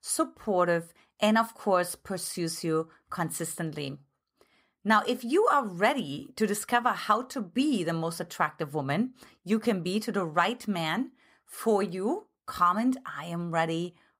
supportive, and of course pursues you consistently. Now, if you are ready to discover how to be the most attractive woman you can be to the right man for you, comment, I am ready,